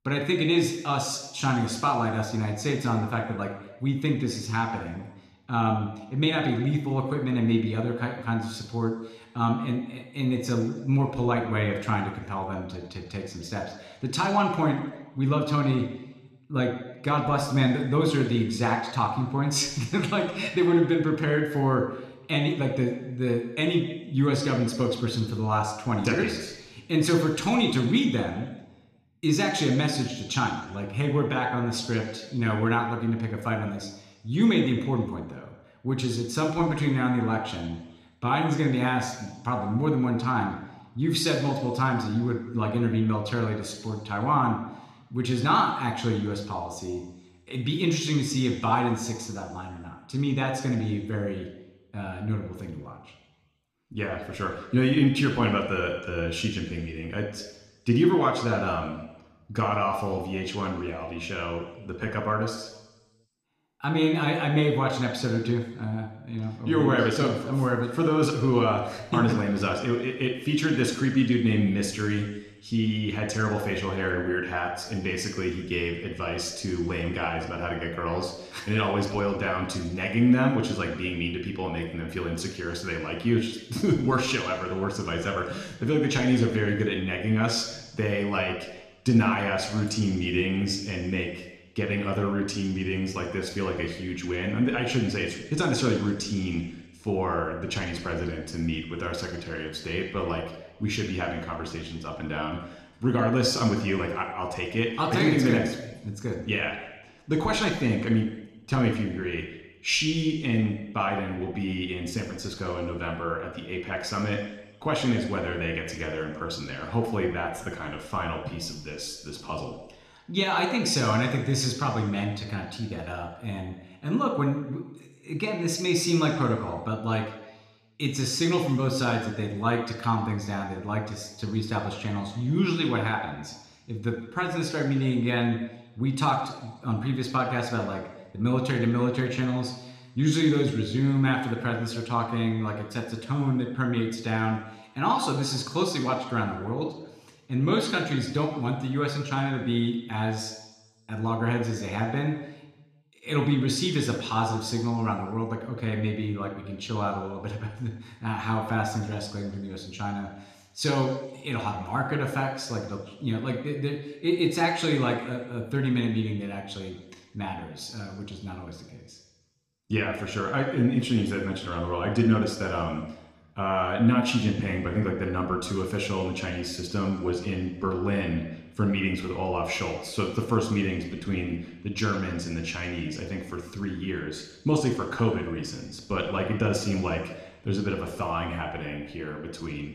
But I think it is us shining a spotlight, us the United States, on the fact that like we think this is happening. Um, it may not be lethal equipment and maybe other ki- kinds of support. Um, and and it's a more polite way of trying to compel them to to take some steps. The Taiwan point, we love Tony, like God bless the man. Those are the exact talking points that like they would have been prepared for any like the the any US government spokesperson for the last 20 decades. years. And so for Tony to read them. Is actually a message to China, like, hey, we're back on the script. You know, we're not looking to pick a fight on this. You made the important point though, which is at some point between now and the election, Biden's going to be asked probably more than one time. You've said multiple times that you would like intervene militarily to support Taiwan, which is not actually U.S. policy. It'd be interesting to see if Biden sticks to that line or not. To me, that's going to be a very uh, notable thing to watch. Yeah, for sure. You know, and to your point about the the Xi Jinping meeting, it's, did you ever watch that? Um... God awful VH1 reality show, The Pickup Artists? I mean, I, I may have watched an episode or two. Uh, you know, You're aware years. of it. So yeah, yeah, I'm aware f- of it. F- for those who uh, aren't as lame as us, it, it, it featured this creepy dude named Mystery. He had terrible facial hair and weird hats. And basically, he gave advice to lame guys about how to get girls. And it always boiled down to negging them, which is like being mean to people and making them feel insecure so they like you. It's just the worst show ever, the worst advice ever. I feel like the Chinese are very good at negging us. They like, Deny us routine meetings and make getting other routine meetings like this feel like a huge win. And I shouldn't say it's it's not necessarily routine for the Chinese president to meet with our Secretary of State, but like we should be having conversations up and down. Regardless, I'm with you. Like I, I'll take it. I'll I take do you, think the good. next it's good. Yeah, the question I think I mean, tell me if you agree. She and Biden will be in San Francisco in November at the APEC summit question is whether they get together in person there. Hopefully that's the kind of final piece of this this puzzle. Yeah, I think so, and I think this is probably meant to kind of tee that up and and look, when again, this may seem like protocol, but like it's a signal from both sides that they'd like to calm things down, they'd like to to reestablish channels. Usually what happens, if the presidents start meeting again, we talked on previous podcasts about like the military to military channels. Usually, those resume after the presidents are talking. Like it sets a tone that permeates down. And also, this is closely watched around the world. And most countries don't want the US and China to be as at loggerheads as they have been. It'll be received as a positive signal around the world. Like, okay, maybe like we can chill out a little bit about how fast things are escalating between the US and China. So it'll have market effects. Like it'll, you know, like the, the, it's actually like a 30 minute meeting that actually matters, uh, which is not always the case. Yeah, for sure. I, and interestingly, as I mentioned around the world, I did notice that um, uh, not Xi Jinping, but I think like the number two official in the Chinese system was in Berlin for meetings with Olaf Scholz. So it's the first meetings between the Germans and the Chinese, I think for three years, mostly for COVID reasons. But like it does seem like there's a bit of a thawing happening here between,